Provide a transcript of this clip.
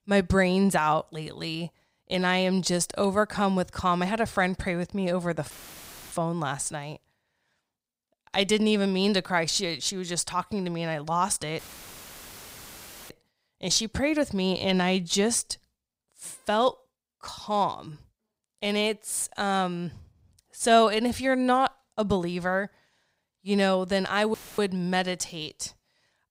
my brains out lately and i am just overcome with calm i had a friend pray with me over the phone last night i didn't even mean to cry she she was just talking to me and i lost it and she prayed with me and i just felt calm and it's um so and if you're not a believer you know then i would meditate